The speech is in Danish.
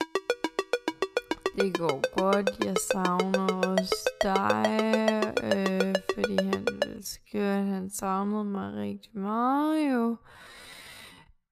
det går godt, jeg savner også dig, øh, fordi han ville skrive, at han savnede mig rigtig meget jo.